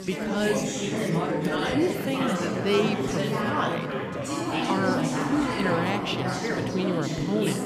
because the cool things that they provide are cool interactions between your opponent